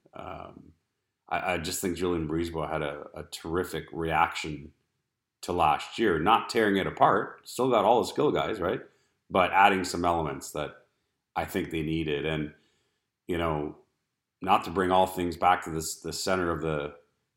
Um, I just think Julian Brisbo had a, a terrific reaction to last year, not tearing it apart. Still got all the skill guys, right? But adding some elements that I think they needed. And, you know, not to bring all things back to this the center of the